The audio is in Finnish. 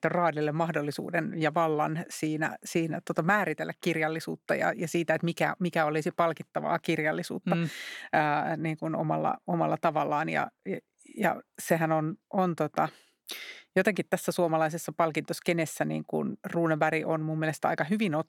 Raadille mahdollisuuden ja vallan siinä, siinä tota määritellä kirjallisuutta ja, ja siitä, että mikä, mikä olisi palkittavaa kirjallisuutta mm. ää, niin kuin omalla, omalla tavallaan, ja, ja, ja sehän on... on tota Jotenkin tässä suomalaisessa palkintoskenessä niin ruunapäri on mun mielestä aika hyvin